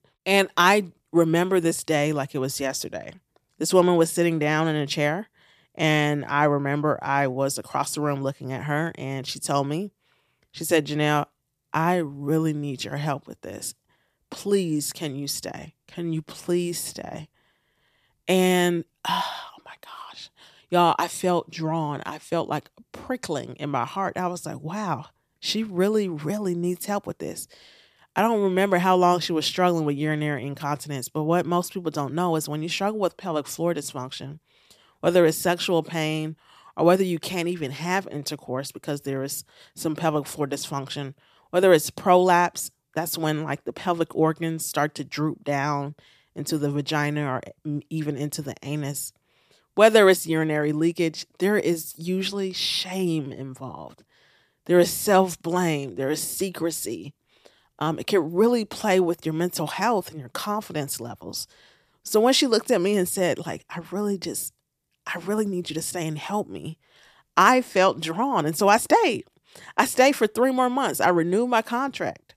And I remember this day like it was yesterday. This woman was sitting down in a chair and I remember I was across the room looking at her and she told me, She said, Janelle, I really need your help with this. Please, can you stay? Can you please stay? And oh my gosh, y'all, I felt drawn. I felt like prickling in my heart. I was like, wow, she really, really needs help with this. I don't remember how long she was struggling with urinary incontinence, but what most people don't know is when you struggle with pelvic floor dysfunction, whether it's sexual pain or whether you can't even have intercourse because there is some pelvic floor dysfunction, whether it's prolapse that's when like the pelvic organs start to droop down into the vagina or even into the anus whether it's urinary leakage there is usually shame involved there is self-blame there is secrecy um, it can really play with your mental health and your confidence levels so when she looked at me and said like i really just i really need you to stay and help me i felt drawn and so i stayed i stayed for three more months i renewed my contract